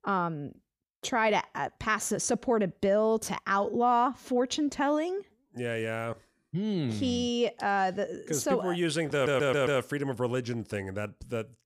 um try to pass a support a bill to outlaw fortune telling yeah yeah he hmm. uh the, so, people uh, were using the freedom of religion thing and that that